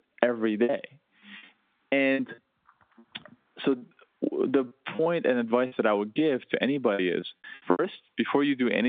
every day and so the point and advice that I would give to anybody is: first, before you do